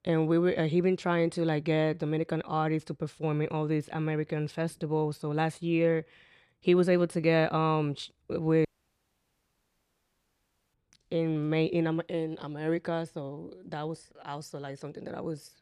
and we were uh, he been trying to like get dominican artists to perform in all these american festivals so last year he was able to get um sh- with in may in, in america so that was also like something that i was